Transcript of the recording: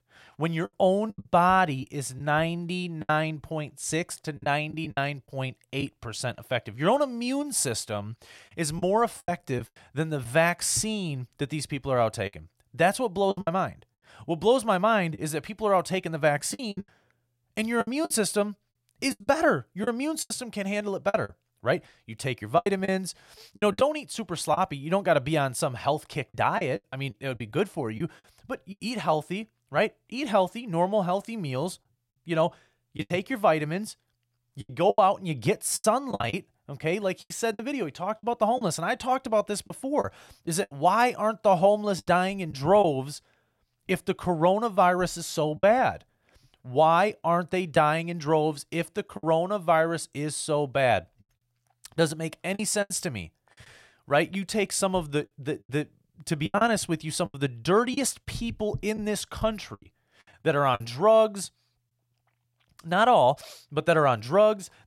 when your own body is 99.6 to 99.8% effective your own immune system is more effective than the vaccine that these people are out taking that's what blows my mind what blows my mind is that people are out taking the vaccine and your immune system is better your immune system can handle it better Right? You take your vitamins. You know, don't eat super sloppy. You don't got to be on some health kick diet. I mean, it would be good for you, but you eat healthy, right? Eat healthy, normal, healthy meals. You know, you take your vitamins, you go out and you get sunlight. Okay. Like he said in the video, he talked about the homeless. And I talked about this before is that why aren't the homeless dying in droves if the coronavirus is so bad? Why aren't they dying in droves if the coronavirus is so bad? doesn't make any sense to me right you take some of the, the the to be honest with you some of the dirtiest people in this country that are on drugs not all but that are on drugs